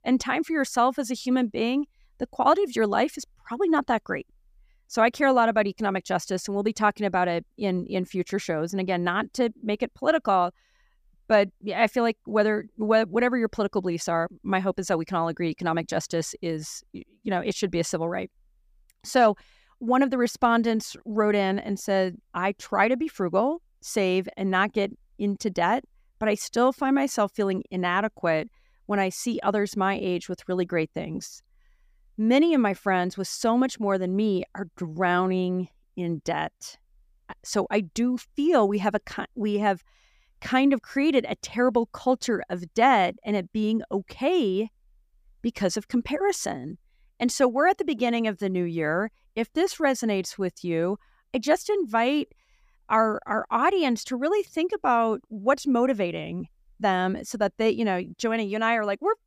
and time for yourself as a human being. The quality of your life is probably not that great, so I care a lot about economic justice, and we'll be talking about it in in future shows. And again, not to make it political, but I feel like whether whatever your political beliefs are, my hope is that we can all agree economic justice is you know it should be a civil right. So, one of the respondents wrote in and said, "I try to be frugal, save, and not get into debt, but I still find myself feeling inadequate when I see others my age with really great things." many of my friends with so much more than me are drowning in debt so i do feel we have a we have kind of created a terrible culture of debt and it being okay because of comparison and so we're at the beginning of the new year if this resonates with you i just invite our our audience to really think about what's motivating them so that they, you know, Joanna, you and I are like, we're